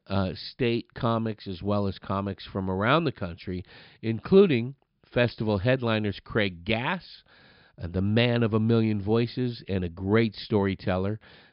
uh, state comics as well as comics from around the country including festival headliners craig Gass, uh, the man of a million voices and a great storyteller